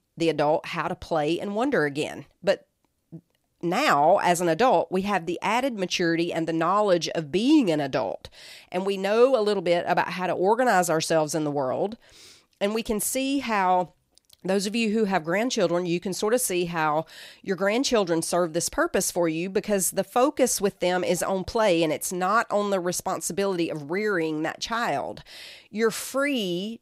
the adult how to play and wonder again. But now, as an adult, we have the added maturity and the knowledge of being an adult. And we know a little bit about how to organize ourselves in the world. And we can see how, those of you who have grandchildren, you can sort of see how your grandchildren serve this purpose for you because the focus with them is on play and it's not on the responsibility of rearing that child. You're free